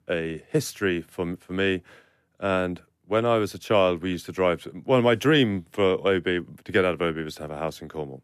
a history for for me. And when I was a child, we used to drive. To, well, my dream for OB to get out of OB was to have a house in Cornwall.